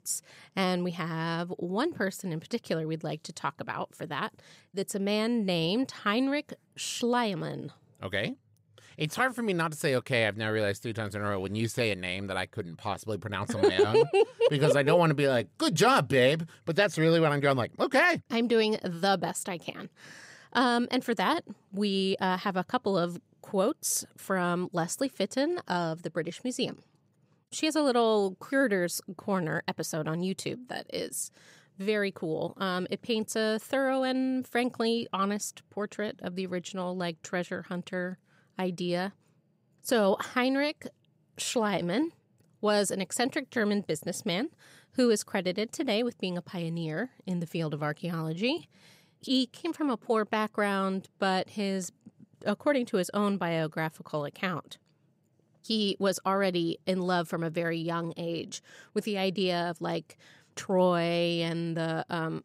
And we have one person in particular we'd like to talk about for that. That's a man named Heinrich Schleimann. Okay. It's hard for me not to say, okay. I've now realized three times in a row when you say a name that I couldn't possibly pronounce on my own because I don't want to be like, good job, babe. But that's really what I'm going, like, okay. I'm doing the best I can. Um, and for that we uh, have a couple of quotes from leslie fitton of the british museum she has a little curators corner episode on youtube that is very cool um, it paints a thorough and frankly honest portrait of the original like treasure hunter idea so heinrich schliemann was an eccentric german businessman who is credited today with being a pioneer in the field of archaeology he came from a poor background, but his, according to his own biographical account, he was already in love from a very young age with the idea of like Troy and the um,